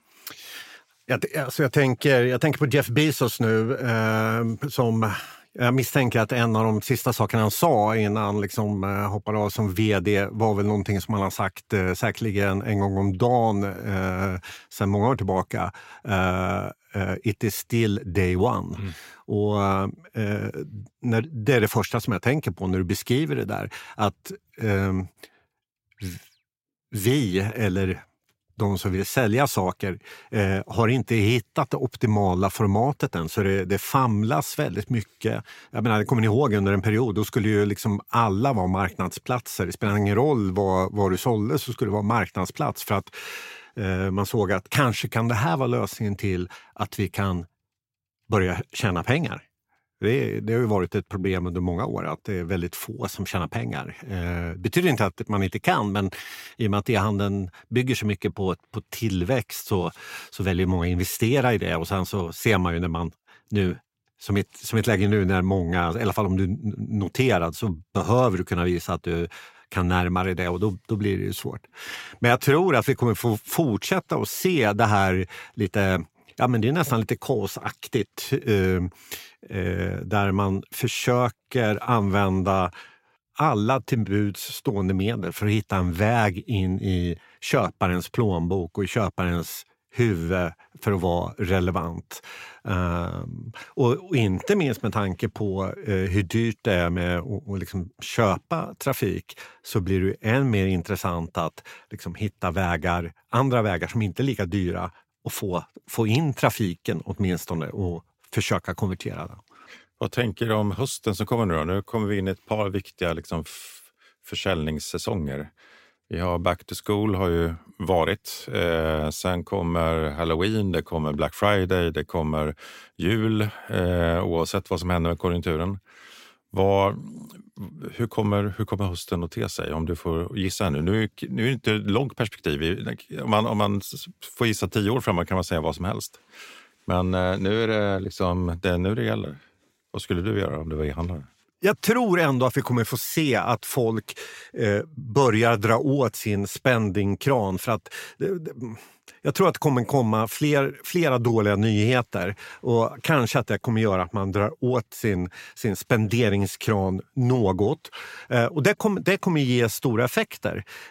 Jag, alltså jag, tänker, jag tänker på Jeff Bezos nu eh, som jag misstänker att en av de sista sakerna han sa innan han liksom, eh, hoppade av som vd var väl någonting som han har sagt eh, säkerligen en gång om dagen eh, sen många år tillbaka. Eh, eh, it is still day one. Mm. Och, eh, när, det är det första som jag tänker på när du beskriver det där, att eh, vi, eller... De som vill sälja saker eh, har inte hittat det optimala formatet än. Så det, det famlas väldigt mycket. Jag menar, Kommer ni ihåg under en period, då skulle ju liksom alla vara marknadsplatser. Det spelar ingen roll var du sålde så skulle det vara marknadsplats. För att eh, man såg att kanske kan det här vara lösningen till att vi kan börja tjäna pengar. Det, det har ju varit ett problem under många år att det är väldigt få som tjänar pengar. Det eh, betyder inte att man inte kan men i och med att e-handeln bygger så mycket på, på tillväxt så, så väljer många att investera i det. Och sen så ser man ju när man nu som ett, som ett läge nu när många, i alla fall om du är noterad, så behöver du kunna visa att du kan närma dig det och då, då blir det ju svårt. Men jag tror att vi kommer få fortsätta att se det här lite, ja men det är nästan lite kaosaktigt. Eh, där man försöker använda alla till buds stående medel för att hitta en väg in i köparens plånbok och i köparens huvud för att vara relevant. Och, och inte minst med tanke på hur dyrt det är med att och liksom, köpa trafik så blir det än mer intressant att liksom, hitta vägar, andra vägar som inte är lika dyra och få, få in trafiken åtminstone och, försöka konvertera. Vad tänker du om hösten som kommer nu? Då. Nu kommer vi in i ett par viktiga liksom f- försäljningssäsonger. Vi ja, har Back to School, har ju varit. Eh, sen kommer Halloween, det kommer Black Friday, det kommer jul eh, oavsett vad som händer med konjunkturen. Var, hur, kommer, hur kommer hösten att te sig om du får gissa nu? Nu, nu är det inte ett långt perspektiv. Om man, om man får gissa tio år framåt kan man säga vad som helst. Men nu är det liksom det nu det gäller. Vad skulle du göra om du var e-handlare? Jag tror ändå att vi kommer få se att folk eh, börjar dra åt sin spendingkran. För att... Det, det... Jag tror att det kommer komma fler, flera dåliga nyheter. och Kanske att det kommer göra att man drar åt sin, sin spenderingskran något. Eh, och det, kom, det kommer ge stora effekter.